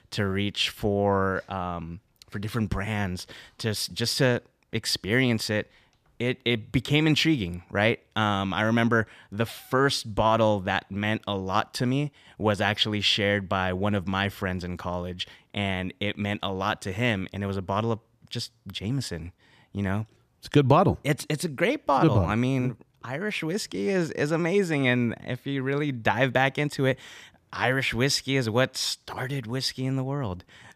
to reach for um for different brands just just to experience it it it became intriguing right um i remember the first bottle that meant a lot to me was actually shared by one of my friends in college and it meant a lot to him and it was a bottle of just Jameson, you know. It's a good bottle. It's it's a great bottle. bottle. I mean, Irish whiskey is, is amazing, and if you really dive back into it, Irish whiskey is what started whiskey in the world.